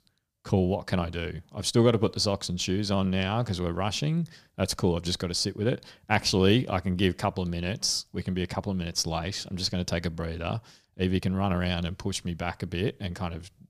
Cool. What can I do? I've still got to put the socks and shoes on now because we're rushing. That's cool. I've just got to sit with it. Actually, I can give a couple of minutes. We can be a couple of minutes late. I'm just going to take a breather. Evie can run around and push me back a bit and kind of,